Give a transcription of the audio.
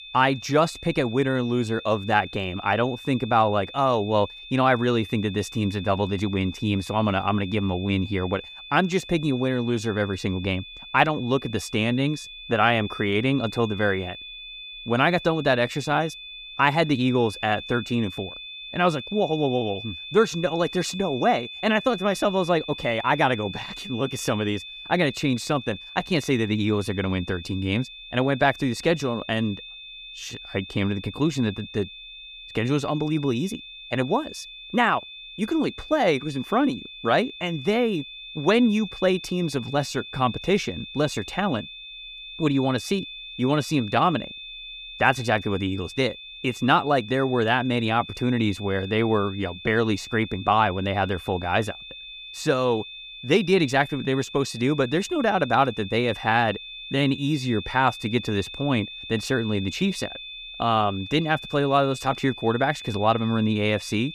I just pick a winner and loser of that game. I don't think about like, oh, well, you know, I really think that this team's a double-digit win team, so I'm gonna, I'm gonna give them a win here. What I'm just picking a winner and loser of every single game. I don't look at the standings that I am creating until the very end. When I got done with that exercise, I had the Eagles at 13 and four, and I was like, whoa, whoa, whoa, whoa, there's no, like, there's no way. And I thought to myself, I was like, okay, I gotta go back and look at some of these. I gotta change something. I can't say that the Eagles are gonna win 13 games. And I went back through the schedule and i came to the conclusion that the, the schedule was unbelievably easy and it was now you can only play who's in front of you right and they when you play teams of lesser competition lesser talent what do you want to see you want to see them dominate that's exactly what the eagles did it's not like there were that many opportunities where they were you know barely scraping by when they had their full guys out there so they did exactly what they were supposed to do but there's no doubt about it that they have had then easier path to get to this point than certainly the chiefs at um, didn't have to play a lot of those top tier quarterbacks because a lot of them are in the afc